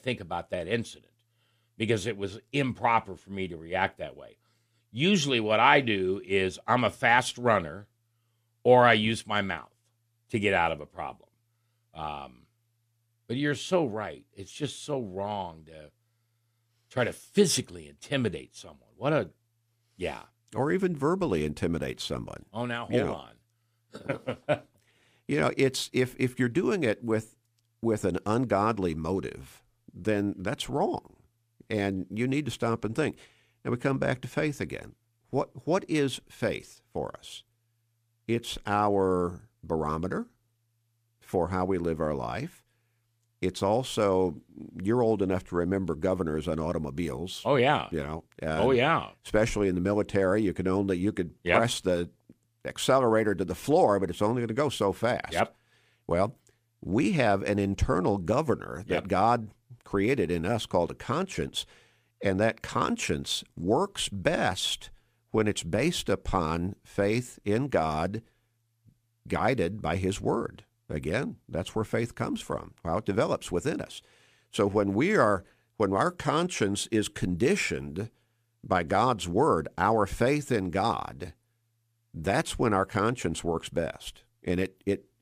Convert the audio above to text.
think about that incident because it was improper for me to react that way. Usually, what I do is I'm a fast runner or I use my mouth to get out of a problem. Um, but you're so right. It's just so wrong to try to physically intimidate someone. What a, yeah or even verbally intimidate someone oh now hold you on know. you know it's if, if you're doing it with with an ungodly motive then that's wrong and you need to stop and think and we come back to faith again what what is faith for us it's our barometer for how we live our life it's also you're old enough to remember governors on automobiles. Oh yeah. You know. Oh yeah. Especially in the military, you can only you could yep. press the accelerator to the floor, but it's only going to go so fast. Yep. Well, we have an internal governor that yep. God created in us, called a conscience, and that conscience works best when it's based upon faith in God, guided by His Word. Again, that's where faith comes from, how it develops within us. So when we are, when our conscience is conditioned by God's word, our faith in God, that's when our conscience works best. And it, it,